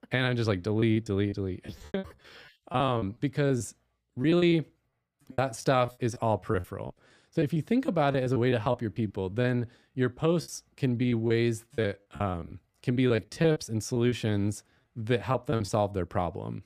and I'm just like delete, delete, delete, um, because really that stuff is all peripheral. So if you think about it as a way to help your people, then your posts can be ways that um, can be like tips and solutions that help them solve their problem.